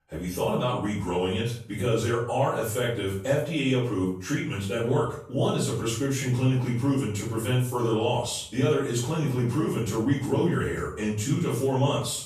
have you thought about regrowing it? Because there are effective FDA approved treatments that work. One is a prescription clinically proven to prevent further loss, the other is clinically proven to regrow your hair in two to four months.